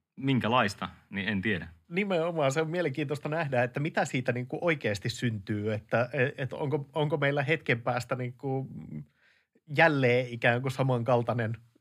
Minkälaista, niin en tiedä. Nimenomaan, se on mielenkiintoista nähdä, että mitä siitä niin kuin, oikeasti syntyy, että, että onko, onko meillä hetken päästä niin kuin, jälleen ikään kuin samankaltainen,